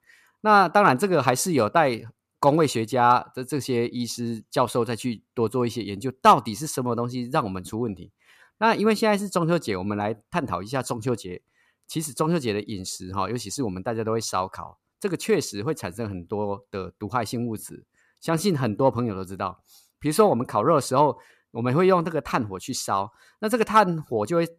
。那当然，这个还是有带工位学家的这些医师教授再去多做一些研究，到底是什么东西让我们出问题？那因为现在是中秋节，我们来探讨一下中秋节。其实中秋节的饮食哈，尤其是我们大家都会烧烤，这个确实会产生很多的毒害性物质，相信很多朋友都知道。比如说我们烤肉的时候，我们会用这个炭火去烧，那这个炭火就会